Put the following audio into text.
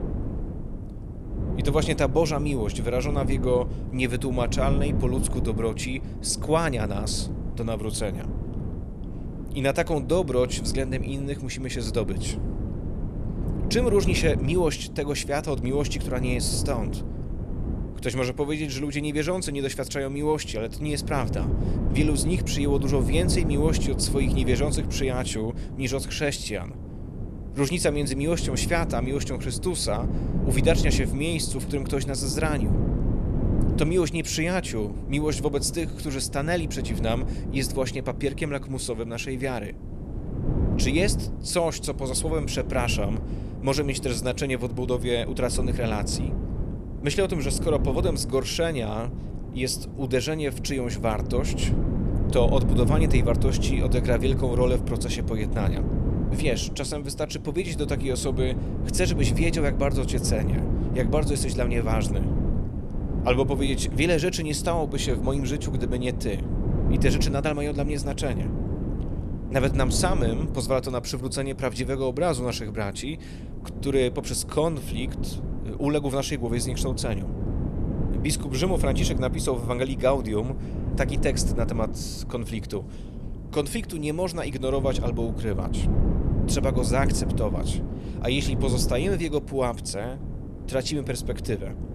I to właśnie ta Boża miłość, wyrażona w Jego niewytłumaczalnej, po ludzku dobroci, skłania nas do nawrócenia. I na taką dobroć względem innych musimy się zdobyć. Czym różni się miłość tego świata od miłości, która nie jest stąd? Ktoś może powiedzieć, że ludzie niewierzący nie doświadczają miłości, ale to nie jest prawda. Wielu z nich przyjęło dużo więcej miłości od swoich niewierzących przyjaciół, niż od chrześcijan. Różnica między miłością świata a miłością Chrystusa uwidacznia się w miejscu, w którym ktoś nas zranił. To miłość nieprzyjaciół, miłość wobec tych, którzy stanęli przeciw nam, jest właśnie papierkiem lakmusowym naszej wiary. Czy jest coś, co poza słowem przepraszam może mieć też znaczenie w odbudowie utraconych relacji? Myślę o tym, że skoro powodem zgorszenia jest uderzenie w czyjąś wartość, to odbudowanie tej wartości odegra wielką rolę w procesie pojednania. Wiesz, czasem wystarczy powiedzieć do takiej osoby: Chcę, żebyś wiedział, jak bardzo Cię cenię, jak bardzo jesteś dla mnie ważny. Albo powiedzieć: Wiele rzeczy nie stałoby się w moim życiu, gdyby nie Ty. I te rzeczy nadal mają dla mnie znaczenie. Nawet nam samym pozwala to na przywrócenie prawdziwego obrazu naszych braci, który poprzez konflikt uległ w naszej głowie zniekształceniu. Biskup Rzymu Franciszek napisał w Ewangelii Gaudium taki tekst na temat konfliktu: Konfliktu nie można ignorować albo ukrywać, trzeba go zaakceptować, a jeśli pozostajemy w jego pułapce, tracimy perspektywę,